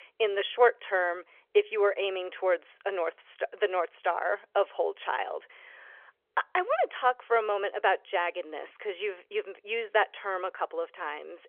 in the short term if you were aiming towards a north st- the North Star of whole child. I want to talk for a moment about jaggedness because you've, you've used that term a couple of times